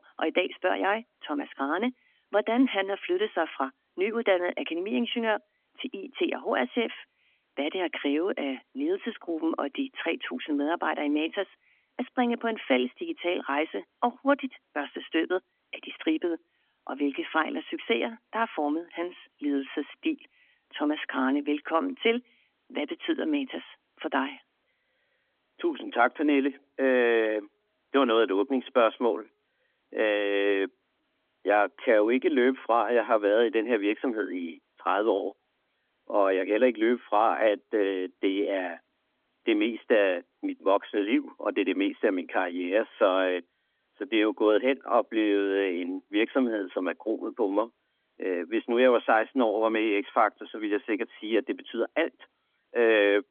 og i dag spørger jeg Thomas Grane, hvordan han har flyttet sig fra nyuddannet akademiingeniør til IT og HR-chef, hvad det har krævet af ledelsesgruppen og de 3.000 medarbejdere i Matas at springe på en fælles digital rejse og hurtigt børste støbet af de stribede, og hvilke fejl og succeser, der har formet hans ledelsesstil. Thomas Kane, velkommen til Hvad betyder METAs for dig? Tusind tak, Pernille. Øh, det var noget af et åbningsspørgsmål. Øh, jeg kan jo ikke løbe fra, at jeg har været i den her virksomhed i 30 år, og jeg kan heller ikke løbe fra, at øh, det er det meste af mit voksne liv, og det er det meste af min karriere. Så, øh, så det er jo gået hen og blevet en virksomhed, som er groet på mig. Hvis nu jeg var 16 år og var med i x faktor så ville jeg sikkert sige, at det betyder alt.